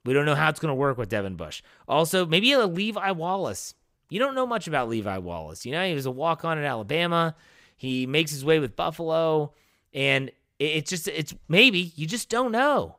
We don't know how it's going to work with Devin Bush. Also, maybe a Levi Wallace. You don't know much about Levi Wallace. You know, he was a walk on at Alabama. He makes his way with Buffalo. And it's just, it's maybe you just don't know.